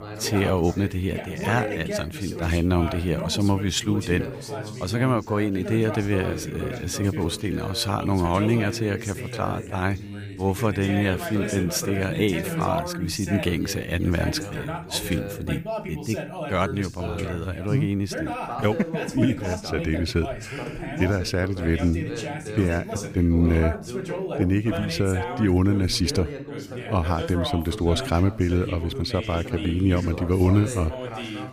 til at åbne det her, det er altså en film, der handler om det her, og så må vi sluge den. Og så kan man jo gå ind i det, og det vil jeg, jeg er sikker på, at Sten også har nogle holdninger til at kan forklare dig, hvorfor den her film den stikker af fra, skal vi sige, den gængse 2. verdenskrigsfilm, fordi det, det gør den jo på mange ledere. Er du mm. ikke enig, Sten? jo, I har særdeleshed. Det, der er særligt ved den, det er, at den... Øh den ikke viser de onde nazister og har dem som det store skræmmebillede, og hvis man så bare kan blive enige om, at de var onde og,